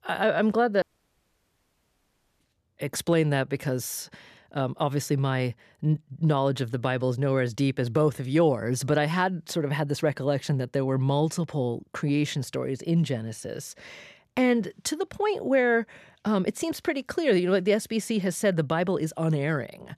I, I'm glad that explained that because. Um, obviously, my n- knowledge of the Bible is nowhere as deep as both of yours, but I had sort of had this recollection that there were multiple creation stories in Genesis, and to the point where um, it seems pretty clear that you know like the SBC has said the Bible is unerring